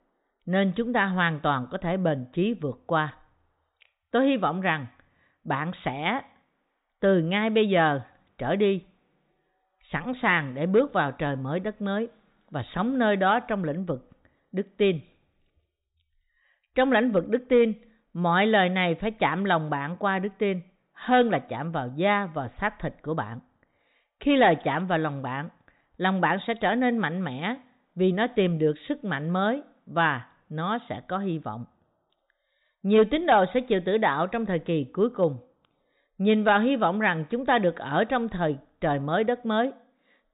nên chúng ta hoàn toàn có thể bền trí vượt qua. Tôi hy vọng rằng bạn sẽ từ ngay bây giờ trở đi sẵn sàng để bước vào trời mới đất mới và sống nơi đó trong lĩnh vực đức tin. Trong lĩnh vực đức tin, mọi lời này phải chạm lòng bạn qua đức tin hơn là chạm vào da và xác thịt của bạn. Khi lời chạm vào lòng bạn, lòng bạn sẽ trở nên mạnh mẽ vì nó tìm được sức mạnh mới và nó sẽ có hy vọng nhiều tín đồ sẽ chịu tử đạo trong thời kỳ cuối cùng nhìn vào hy vọng rằng chúng ta được ở trong thời trời mới đất mới